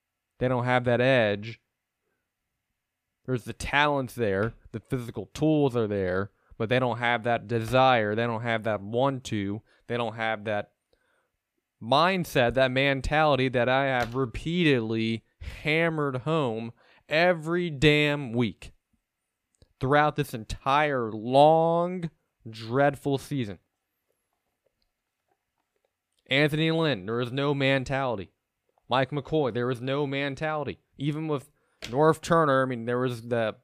They don't have that edge. There's the talents there, the physical tools are there, but they don't have that desire. They don't have that want to. They don't have that mindset, that mentality that I have repeatedly hammered home every damn week throughout this entire long. Dreadful season. Anthony Lynn, there is no mentality. Mike McCoy, there is no mentality. Even with North Turner, I mean, there was the